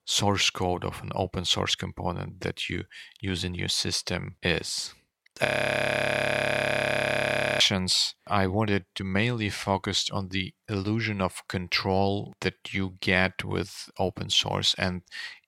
source code of an open source component that you use in your system is. options, I wanted to mainly focus on the illusion of control that you get with open source. And